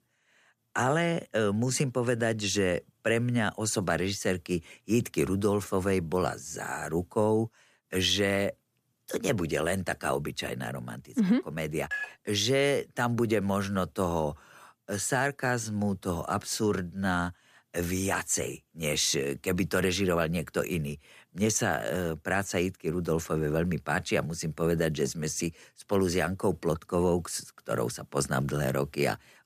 Ale musím povedať, že pre mňa osoba režisérky Jitky Rudolfovej bola zárukou, že to nebude len taká obyčajná romantická mm-hmm. komédia. Že tam bude možno toho sarkazmu, toho absurdna viacej, než keby to režiroval niekto iný. Mne sa práca Jitky Rudolfovej veľmi páči a musím povedať, že sme si spolu s Jankou Plotkovou, s ktorou sa poznám dlhé roky a ja,